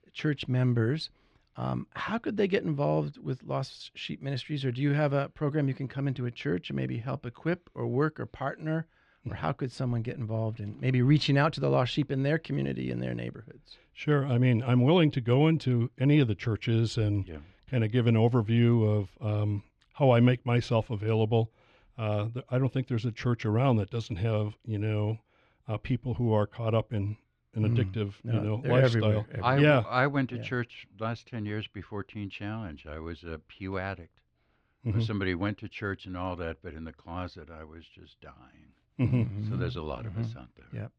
church members, um, how could they get involved with Lost Sheep Ministries? Or do you have a program you can come into a church and maybe help equip or work or partner? Or how could someone get involved in maybe reaching out to the lost sheep in their community, in their neighborhoods? Sure. I mean, I'm willing to go into any of the churches and yeah. Kind of give an overview of um, how I make myself available. Uh, the, I don't think there's a church around that doesn't have you know uh, people who are caught up in an mm-hmm. addictive no, you know lifestyle. Everywhere, everywhere. I, yeah, I went to yeah. church last ten years before Teen Challenge. I was a pew addict. Mm-hmm. Somebody went to church and all that, but in the closet I was just dying. Mm-hmm. Mm-hmm. So there's a lot mm-hmm. of us out there. Yep.